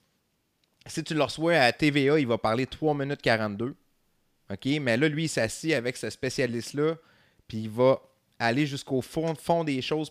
si tu le reçois à TVA, il va parler 3 minutes 42. OK? Mais là, lui, il s'assied avec ce spécialiste-là. Puis il va aller jusqu'au fond des